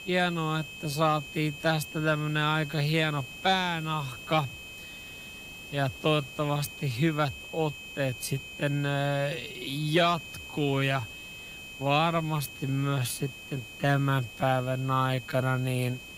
Hienoa, että saatiin tästä tämmöinen aika hieno päänahka. Ja toivottavasti hyvät otteet sitten öö, jatkuu ja varmasti myös sitten tämän päivän aikana niin